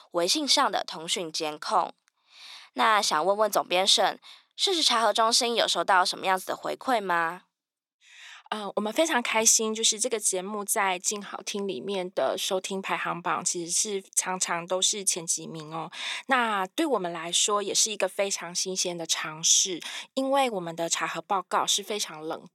微信上的通讯监控。那想问问总编沈，事实查核中心有收到什么样子的回馈吗？嗯、呃，我们非常开心，就是这个节目在静好听里面的收听排行榜，其实是常常都是前几名哦。那对我们来说，也是一个非常新鲜的尝试，因为我们的茶和报告是非常冷